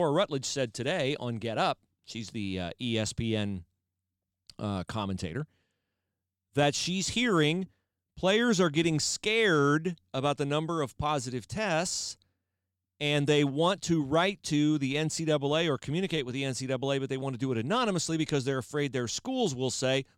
rutledge said today on get up she's the uh, espn uh, commentator that she's hearing players are getting scared about the number of positive tests and they want to write to the NCAA or communicate with the NCAA, but they want to do it anonymously because they're afraid their schools will say,